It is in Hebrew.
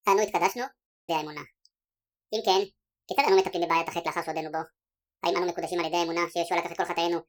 אנו התקדשנו ידי האמונה. אם כן, כיצד אנו מטפלים בבעיית החטא לאחר שעודנו בו? האם אנו מקודשים על ידי האמונה שיהושה לקח את כל חטאינו